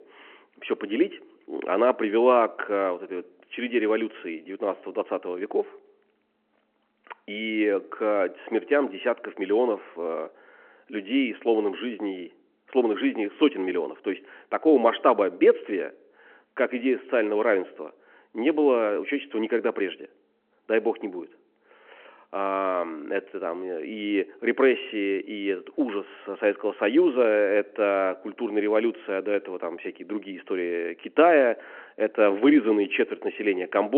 все поделить, она привела к вот этой вот череде революции 19-20 веков и к смертям десятков миллионов людей, сломанным жизнью, сломанных жизней сотен миллионов. То есть такого масштаба бедствия, как идея социального равенства, не было у никогда прежде, дай бог не будет. Это там, и репрессии, и этот ужас Советского Союза, это культурная революция, до этого там всякие другие истории Китая, это вырезанный четверть населения